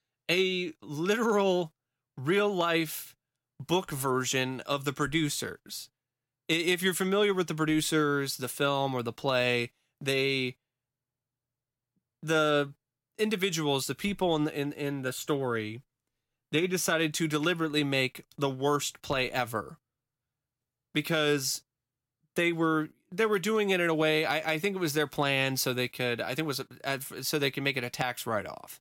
a literal real life book version of the producers if you're familiar with the producers the film or the play they the individuals the people in the, in, in the story they decided to deliberately make the worst play ever because they were they were doing it in a way i, I think it was their plan so they could i think it was so they could make it a tax write-off